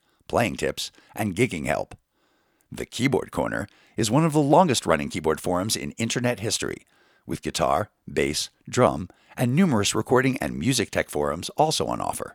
playing tips, and gigging help. The Keyboard Corner is one of the longest running keyboard forums in Internet history, with guitar, bass, drum, and numerous recording and music tech forums also on offer.